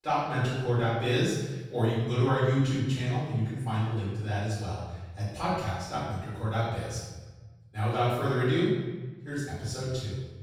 or you can go to our YouTube channel and you can find the link to that as well at podcast.mentorcore.biz. Now without further ado, here's episode two.